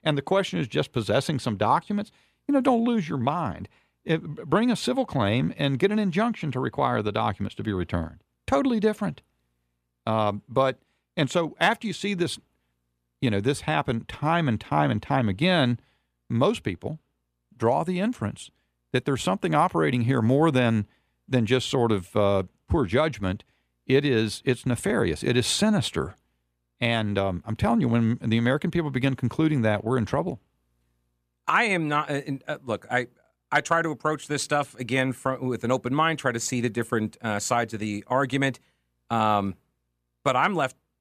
and the question is just possessing some documents, you know, don't lose your mind. It, bring a civil claim and get an injunction to require the documents to be returned. Totally different. Uh, but and so after you see this, you know, this happened time and time and time again. Most people draw the inference that there's something operating here more than. Than just sort of uh, poor judgment, it is. It's nefarious. It is sinister, and um, I'm telling you, when the American people begin concluding that, we're in trouble. I am not. Uh, look, I I try to approach this stuff again for, with an open mind, try to see the different uh, sides of the argument, um, but I'm left